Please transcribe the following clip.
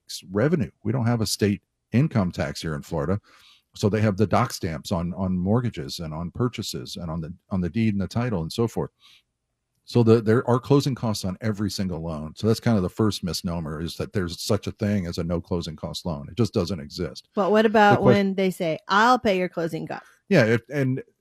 revenue. We don't have a state income tax here in Florida, so they have the doc stamps on on mortgages and on purchases and on the on the deed and the title and so forth. So the, there are closing costs on every single loan. So that's kind of the first misnomer is that there's such a thing as a no closing cost loan. It just doesn't exist. But what about the question- when they say I'll pay your closing cost? Yeah, if, and.